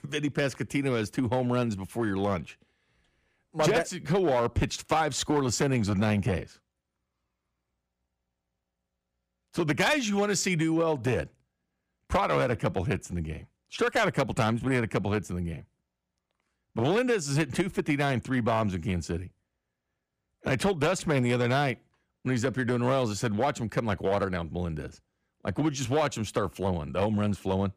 Vinnie pescatino has two home runs before your lunch. My, Jackson Coar that- pitched five scoreless innings with nine Ks. So the guys you want to see do well did. Prado had a couple hits in the game, struck out a couple times, but he had a couple hits in the game. But Melendez has hit 259, three bombs in Kansas City. And I told Dustman the other night when he's up here doing rails, I said, "Watch him come like water down to Melendez. Like we we'll just watch him start flowing. The home runs flowing.